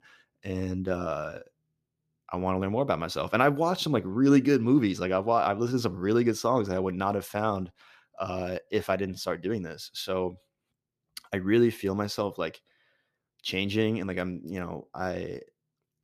And uh i want to learn more about myself and i've watched some like really good movies like i've wa- i've listened to some really good songs that i would not have found uh, if i didn't start doing this so i really feel myself like changing and like i'm you know i